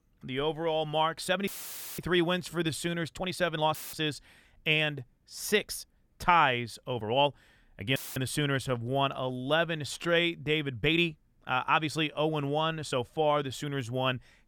The overall mark 73 wins for the Sooners, 27 losses, and six. Ties overall. Again, the Sooners have won 11 straight. David Beatty, uh, obviously 0 1 so far. The Sooners won